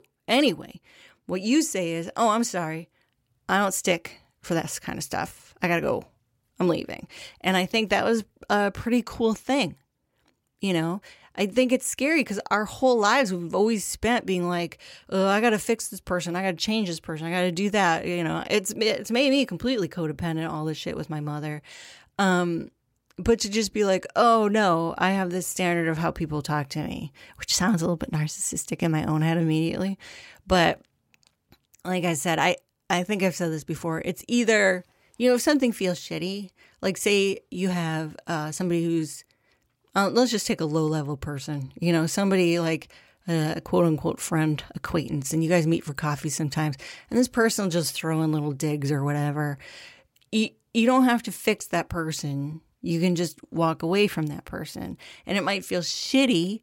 anyway what you say is oh i'm sorry i don't stick for this kind of stuff i gotta go i'm leaving and i think that was a pretty cool thing you know i think it's scary because our whole lives we've always spent being like oh i gotta fix this person i gotta change this person i gotta do that you know it's it's made me completely codependent all this shit with my mother um but to just be like, oh no, I have this standard of how people talk to me, which sounds a little bit narcissistic in my own head immediately. But like I said, I I think I've said this before. It's either, you know, if something feels shitty, like say you have uh, somebody who's, uh, let's just take a low level person, you know, somebody like a quote unquote friend, acquaintance, and you guys meet for coffee sometimes, and this person will just throw in little digs or whatever. You You don't have to fix that person you can just walk away from that person and it might feel shitty